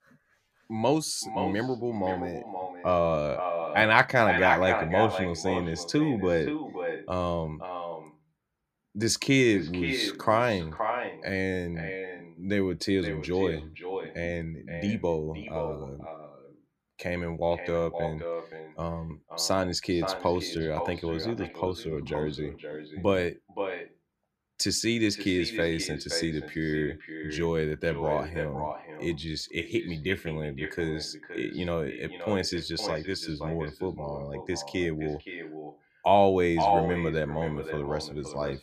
most memorable moment uh and I kind of got like emotional seeing this too, but um this kid was crying, and there were tears of joy and Debo uh, came and walked up and um signed his kid's poster. I think it was either poster or jersey, but to see this kid's face and to see the pure joy that that brought him, it just it hit me differently because it, you know it points. It's just like this is more than football. Like this kid will always remember that moment for the rest of his